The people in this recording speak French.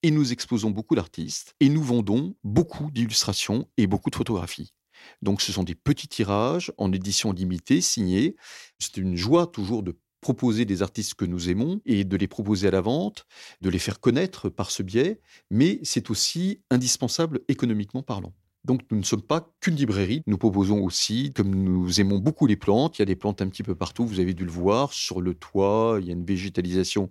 et nous exposons beaucoup d'artistes et nous vendons beaucoup d'illustrations et beaucoup de photographies. Donc ce sont des petits tirages en édition limitée, signés. C'est une joie toujours de proposer des artistes que nous aimons et de les proposer à la vente, de les faire connaître par ce biais, mais c'est aussi indispensable économiquement parlant. Donc, nous ne sommes pas qu'une librairie. Nous proposons aussi, comme nous aimons beaucoup les plantes, il y a des plantes un petit peu partout, vous avez dû le voir, sur le toit, il y a une végétalisation